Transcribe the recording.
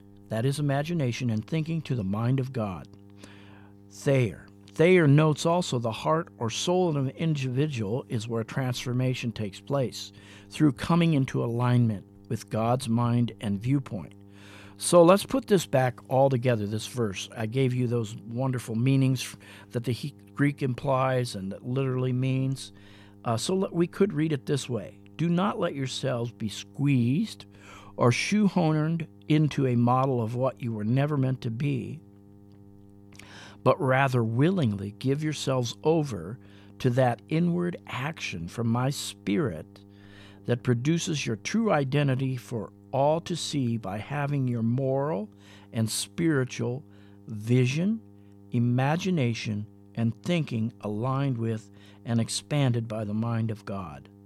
is, imagination and thinking—to the mind of God. Thayer Thayer notes also the heart or soul of an individual is where transformation takes place through coming into alignment with God's mind and viewpoint. So let's put this back all together. This verse I gave you those wonderful meanings that the Greek implies and that literally means. Uh, so let, we could read it this way Do not let yourselves be squeezed or shoehorned into a model of what you were never meant to be, but rather willingly give yourselves over to that inward action from my spirit that produces your true identity for all to see by having your moral and spiritual vision, imagination, and thinking aligned with and expanded by the mind of God.